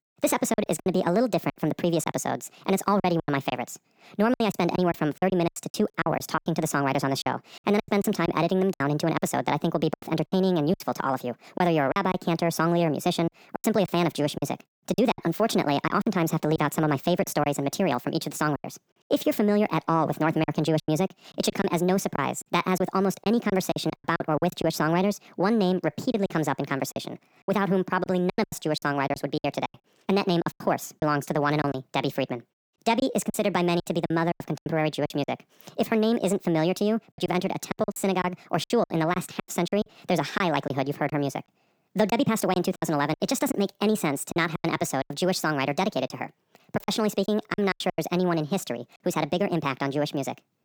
This episode is going to be a little different from the previous episodes and it's already one of my favorites. Normally I spend anywhere from 30 minutes to 2 hours talking to the songwriters on the show and then I spend some time editing them down into an episode that I think will be both entertaining and useful to all of you whether you're a rabbi, cantor, song leader, musician or simply a fan of Jewish music to do that unfortunately I oftentimes have to leave out some of my favorite stories and material from each of the songwriters if you're familiar at all with North American Jewish music, it should come as no surprise that, as with almost any conversation about or with Jewish songwriters, one name repeatedly comes up in conversation, without whom probably none of us Jewish songwriters would be here today. And that name, of course, belongs to the one and only Debbie Friedman. Debbie is considered by many to be the mother of contemporary Jewish music. If her name isn't familiar to you, but you've entered a temple, synagogue, or shul in the last half century, there's a high likelihood you've heard her music. Though Debbie passed away in 2011, it just doesn't make any sense to not have an episode of Jewish Songwriter dedicated to her. Professionally speaking, I'm not sure there's anyone in history who's had a bigger impact on Jewish music.